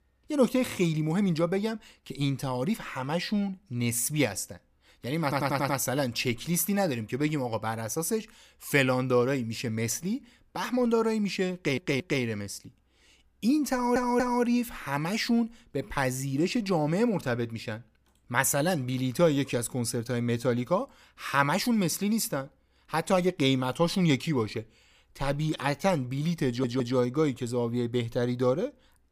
یه نکته خیلی مهم اینجا بگم که این تعاریف همشون نسبی هستن یعنی مثلا چکلیستی نداریم که بگیم آقا بر اساسش فلان دارایی میشه مثلی بهمان دارایی میشه غیر مثلی این تعاریف همشون به پذیرش جامعه مرتبط میشن مثلا بیلیت های یکی از کنسرت های متالیکا همشون مثلی نیستن حتی اگه قیمت هاشون یکی باشه طبیعتا بیلیت جایگاهی که زاویه بهتری داره